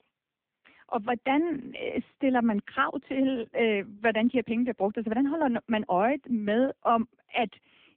Og hvordan stiller man krav til, hvordan de her penge bliver brugt? Altså, hvordan holder man øje med om, at